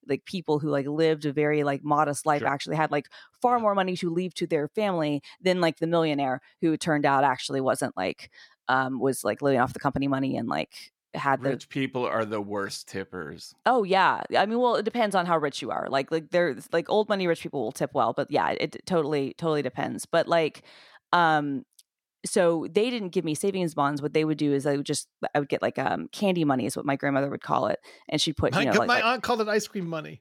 like people who like lived a very like modest life sure. actually had like far yeah. more money to leave to their family than like the millionaire who turned out actually wasn't like um was like living off the company money and like had rich the rich people are the worst tippers. Oh yeah. I mean well it depends on how rich you are. Like like there's like old money rich people will tip well. But yeah it, it totally, totally depends. But like um so they didn't give me savings bonds. What they would do is I would just, I would get like um, candy money is what my grandmother would call it. And she put, you my, know, like, my aunt like, called it ice cream money.